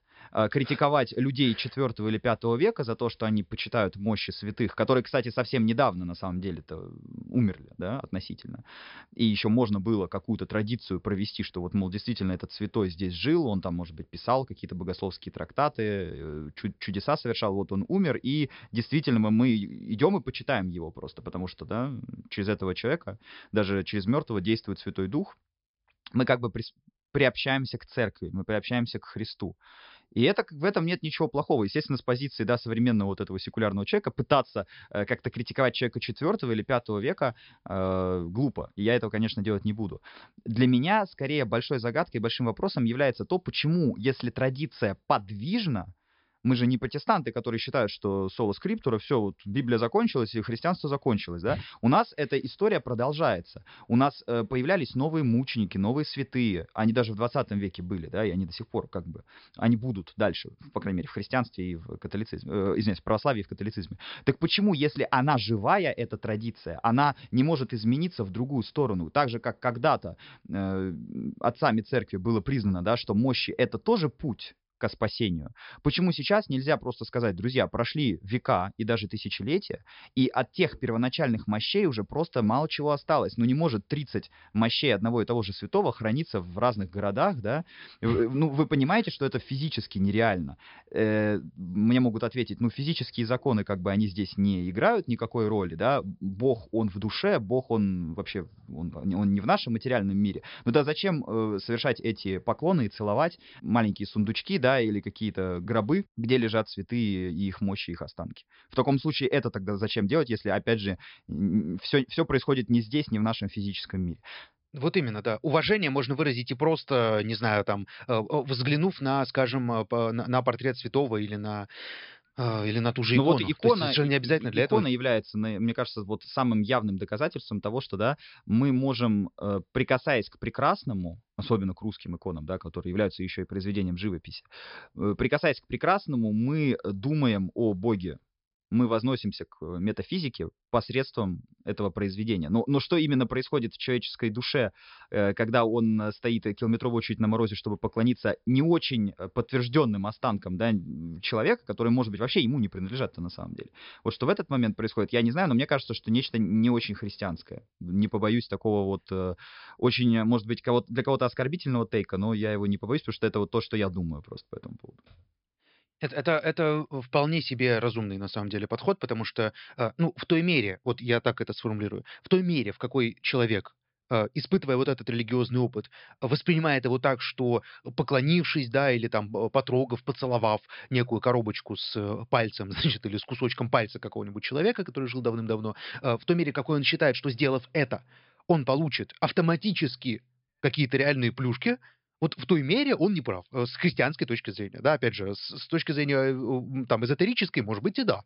критиковать людей 4 или 5 века за то, что они почитают мощи святых, которые, кстати, совсем недавно на самом деле это умерли, да, относительно. И еще можно было какую-то традицию провести, что вот, мол, действительно этот святой здесь жил, он там, может быть, писал какие-то богословские трактаты, чуд- чудеса совершал, вот он умер, и действительно мы, мы идем и почитаем его просто, потому что, да, через этого человека, даже через мертвого действует святой дух. Мы как бы прис приобщаемся к церкви, мы приобщаемся к Христу, и это, в этом нет ничего плохого. Естественно, с позиции да, современного вот этого секулярного человека пытаться э, как-то критиковать человека 4 или пятого века э, глупо. И я этого, конечно, делать не буду. Для меня, скорее, большой загадкой, и большим вопросом является то, почему, если традиция подвижна мы же не протестанты, которые считают, что соло Скриптура, все, вот, Библия закончилась, и христианство закончилось. Да? Mm. У нас эта история продолжается. У нас э, появлялись новые мученики, новые святые. Они даже в 20 веке были, да, и они до сих пор как бы Они будут дальше, по крайней мере, в христианстве и в католицизме, э, извините, в православии и в католицизме. Так почему, если она живая, эта традиция, она не может измениться в другую сторону? Так же, как когда-то э, отцами церкви было признано, да, что мощи это тоже путь к спасению. Почему сейчас нельзя просто сказать, друзья, прошли века и даже тысячелетия, и от тех первоначальных мощей уже просто мало чего осталось. Ну не может 30 мощей одного и того же святого храниться в разных городах, да? Yeah. Ну вы понимаете, что это физически нереально. Мне могут ответить, ну физические законы как бы они здесь не играют никакой роли, да? Бог он в душе, Бог он вообще, он, он не в нашем материальном мире. Ну да зачем совершать эти поклоны и целовать маленькие сундучки, да? или какие-то гробы, где лежат цветы и их мощи, их останки. В таком случае это тогда зачем делать, если, опять же, все все происходит не здесь, не в нашем физическом мире. Вот именно да. Уважение можно выразить и просто, не знаю, там, взглянув на, скажем, на портрет святого или на или на ту же Но икону. вот икона, есть, это же не для икона этого. является, мне кажется, вот самым явным доказательством того, что да, мы можем, прикасаясь к прекрасному, особенно к русским иконам, да, которые являются еще и произведением живописи, прикасаясь к прекрасному, мы думаем о Боге мы возносимся к метафизике посредством этого произведения. Но, но что именно происходит в человеческой душе, когда он стоит километровую очередь на морозе, чтобы поклониться не очень подтвержденным останкам да, человека, который, может быть, вообще ему не принадлежат-то на самом деле. Вот что в этот момент происходит, я не знаю, но мне кажется, что нечто не очень христианское. Не побоюсь такого вот очень, может быть, кого-то, для кого-то оскорбительного тейка, но я его не побоюсь, потому что это вот то, что я думаю просто по этому поводу. Это, это, это вполне себе разумный, на самом деле, подход, потому что, ну, в той мере, вот я так это сформулирую, в той мере, в какой человек, испытывая вот этот религиозный опыт, воспринимает его так, что поклонившись, да, или там потрогав, поцеловав некую коробочку с пальцем, значит, или с кусочком пальца какого-нибудь человека, который жил давным-давно, в той мере, какой он считает, что сделав это, он получит автоматически какие-то реальные плюшки. Вот в той мере он не прав. С христианской точки зрения, да, опять же, с, с точки зрения там эзотерической, может быть, и да.